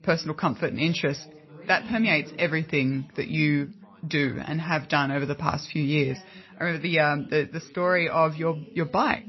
personal comfort and interest that permeates everything that you do and have done over the past few years. I remember the um the, the story of your your